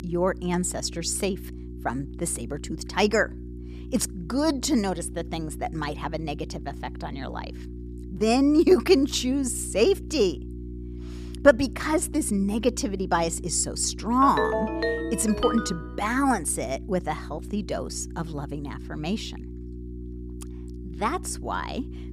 your ancestors safe from the saber-toothed tiger. It's good to notice the things that might have a negative effect on your life. Then you can choose safety. But because this negativity bias is so strong, it's important to balance it with a healthy dose of loving affirmation. That's why